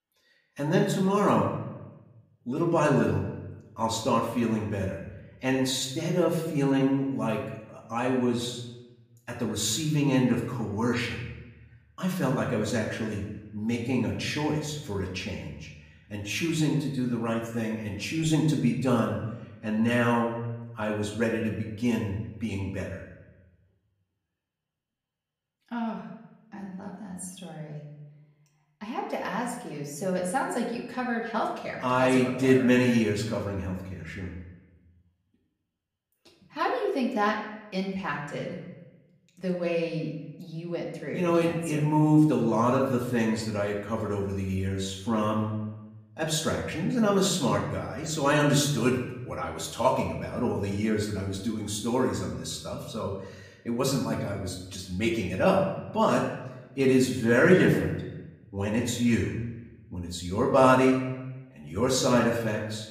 and then tomorrow little by little i'll start feeling better and instead of feeling like i was at the receiving end of coercion I felt like I was actually making a choice for a change and choosing to do the right thing and choosing to be done. And now I was ready to begin being better. Oh, I love that story. I have to ask you, so it sounds like you covered healthcare. I a did many years covering healthcare, sure. How do you think that impacted the way You went through. You know, it it moved a lot of the things that I had covered over the years from abstractions. And I'm a smart guy, so I understood what I was talking about all the years that I was doing stories on this stuff. So it wasn't like I was just making it up, but it is very different when it's you, when it's your body and your side effects